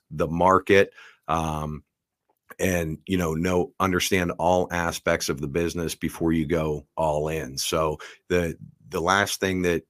the market um, and you know know understand all aspects of the business before you go all in so the the last thing that